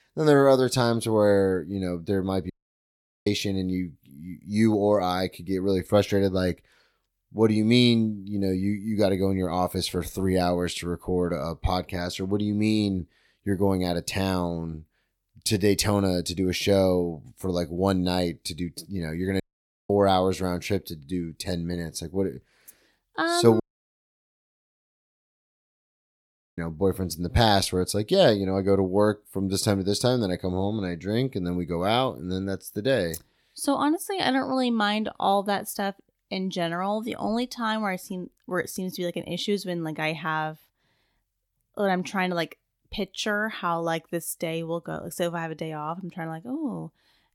then there are other times where you know there might be miscommunication and you you or i could get really frustrated like what do you mean, you know, you, you got to go in your office for three hours to record a podcast? Or what do you mean you're going out of town to Daytona to do a show for like one night to do, you know, you're going to four hours round trip to do 10 minutes? Like, what? Um, so, you know, boyfriends in the past where it's like, yeah, you know, I go to work from this time to this time, then I come home and I drink and then we go out and then that's the day? So, honestly, I don't really mind all that stuff. In general, the only time where I seem – where it seems to be, like, an issue is when, like, I have – when I'm trying to, like, picture how, like, this day will go. Like, So if I have a day off, I'm trying to, like, oh,